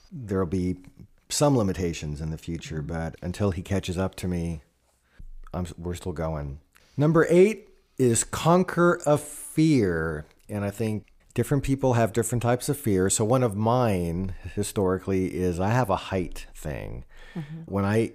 there will be some limitations in the future. But until he catches up to me, I'm, we're still going. Number eight. Is conquer a fear. And I think different people have different types of fear. So, one of mine historically is I have a height thing. Mm-hmm. When I